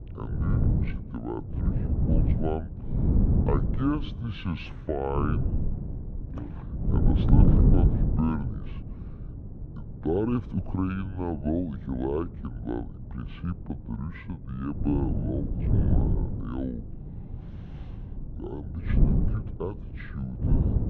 En nu zitten wij teruggebonden van. I guess this is fine. Ja. En dat is letterlijk wat het gebeuren is. Daar heeft Oekraïne wel gelijk in. In principe, de Russen die hebben wel zo'n heel. Ja, een beetje een kut attitude.